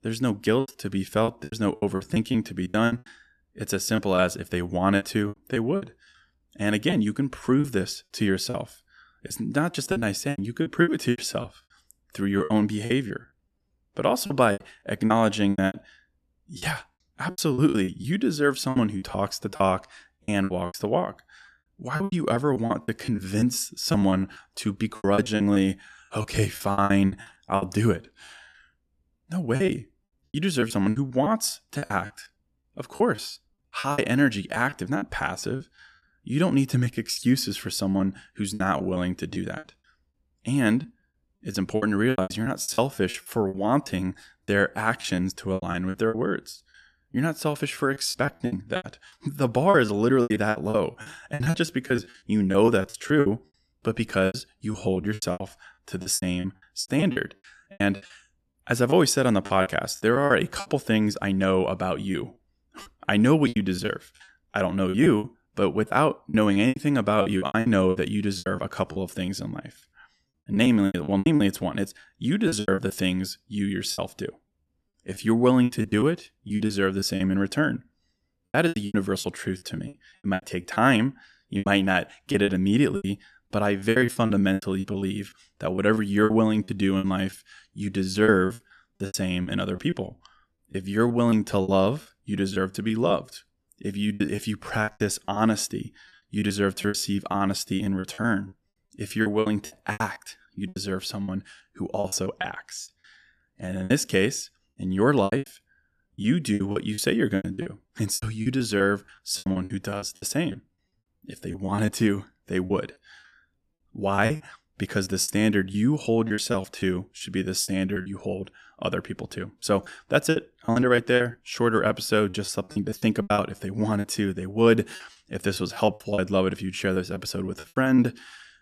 there's no guilt to be felt. There's no overthinking to be done. It's as simple as if they wanted to, they would. And again, you can prove this to yourself. It's not just a nice saying, you can prove it to yourself through your own behavior, but also by acknowledging that, yeah, absolutely, you deserve someone who talks the talk and walks the walk. Why would you ever want to convince someone to begrudgingly, okay, fine, I'll do it? No way. You deserve someone who wants to act. Of course, high energy, active, not passive. You don't need to make excuses for someone who's not willing to do that. And it's important to realize you're not selfish for wanting their actions to align with their words. You're not selfish for expecting that. The bar is literally that low. And not just because you know that's true, but because you hold yourself to the same standard. And as I've always said on the podcast, there are a couple things I know about you. I know what you deserve. I don't know you, but without knowing anything about you, I know that you deserve a couple of things in life. And namely, well namely it's one. It's you deserve the things you yourself do. If you're willing to do it, you deserve the same in return. That is a universal truth to me. It might take time. You might not get it immediately, but I very fundamentally believe that whatever you're willing to do in life, you deserve the same in other people. If you're willing to love, you deserve to be loved. If you, de- if you practice honesty, you deserve to receive honesty in return. If you're willing to act, you deserve someone who also acts. And in this case, in your life, you do what you say you're going to do. And so you deserve someone who does the same. If they wanted to, they would. Why? Because the standard you hold yourself to should be the standard you hold other people to. So that's it. I'll end it right there. Shorter episode, just something to think about. If they wanted to, they would. If this was helpful, I'd love it if you'd share this episode with a friend,